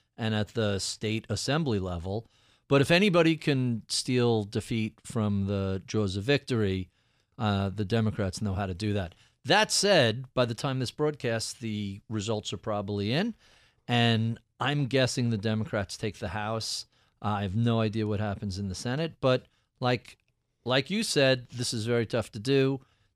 and at the state assembly level. But if anybody can steal defeat from the jaws of victory, uh, the Democrats know how to do that. That said, by the time this broadcasts, the results are probably in, and I'm guessing the Democrats take the House. Uh, I have no idea what happens in the Senate, but like, like you said, this is very tough to do.